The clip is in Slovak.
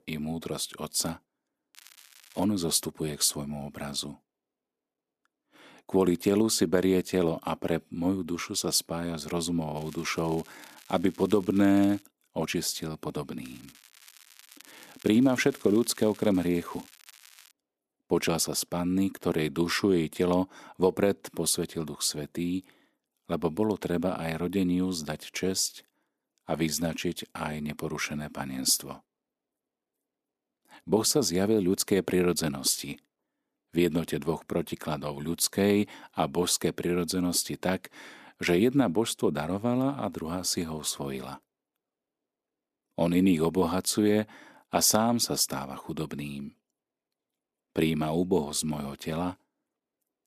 i múdrosť Otca, on zostupuje k svojmu obrazu. Kvôli telu si berie telo a pre moju dušu sa spája s rozumovou dušou, aby podobné očistil podobným. Príma všetko ľudské okrem hriechu. Počal sa spanny, ktorej dušu jej telo vopred posvetil Duch Svetý, lebo bolo treba aj rodeniu zdať česť a vyznačiť aj neporušené panenstvo. Boh sa zjavil ľudské prirodzenosti, v jednote dvoch protikladov ľudskej a božskej prirodzenosti tak, že jedna božstvo darovala a druhá si ho osvojila. On iných obohacuje a sám sa stáva chudobným. Príjima úboh z môjho tela,